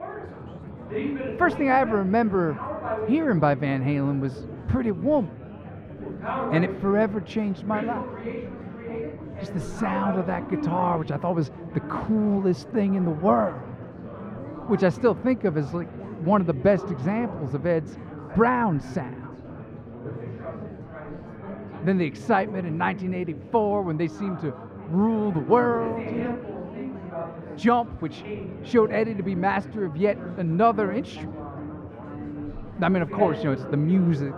The first thing I ever remember hearing by Van Halen was Pretty Woman, and it forever changed my life. Just the sound of that guitar, which I thought was the coolest thing in the world, which I still think of as like one of the best examples of Ed's Brown sound. Then the excitement in 1984 when they seemed to rule the world, you know. Jump, which showed Eddie to be master of yet another instrument. I mean, of course, you know, it's the music